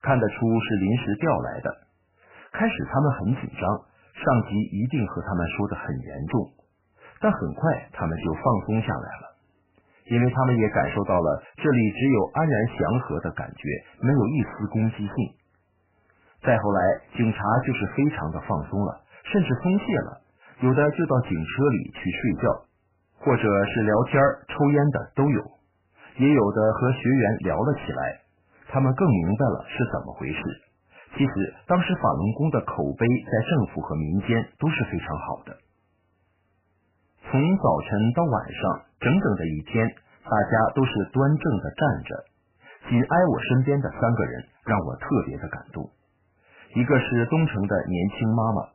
看得出是临时调来的。开始他们很紧张，上级一定和他们说的很严重，但很快他们就放松下来了。因为他们也感受到了这里只有安然祥和的感觉，没有一丝攻击性。再后来，警察就是非常的放松了，甚至松懈了，有的就到警车里去睡觉，或者是聊天、抽烟的都有，也有的和学员聊了起来。他们更明白了是怎么回事。其实，当时法轮功的口碑在政府和民间都是非常好的。从早晨到晚上。整整的一天，大家都是端正的站着。紧挨我身边的三个人让我特别的感动。一个是东城的年轻妈妈